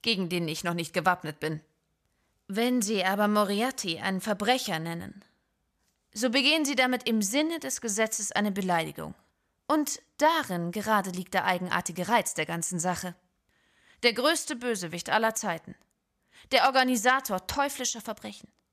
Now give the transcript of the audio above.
gegen den ich noch nicht gewappnet bin. Wenn Sie aber Moriarty einen Verbrecher nennen, so begehen Sie damit im Sinne des Gesetzes eine Beleidigung. Und darin gerade liegt der eigenartige Reiz der ganzen Sache. Der größte Bösewicht aller Zeiten. Der Organisator teuflischer Verbrechen.